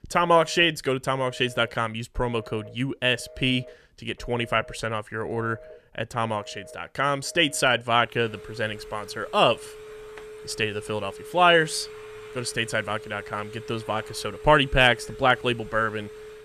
Tomahawk Shades, go to tomahawkshades.com. Use promo code USP to get 25% off your order at TomhawkShades.com. Stateside Vodka, the presenting sponsor of. The state of the Philadelphia Flyers. Go to statesidevodka.com. Get those vodka soda party packs, the black label bourbon,